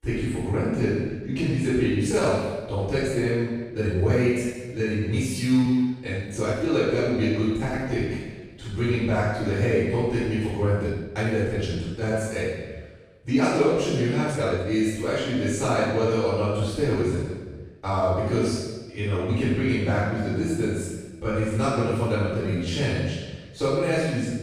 take you for granted, you can disappear yourself. Don't text him, let him wait, let him miss you. And so I feel like that would be a good tactic to bring him back to the hey, don't take me for granted i need attention to. that's a. the other option you have, scarlett, is to actually decide whether or not to stay with him. Uh, because, you know, we can bring him back with the distance, but he's not going to fundamentally change. so i'm going to ask you this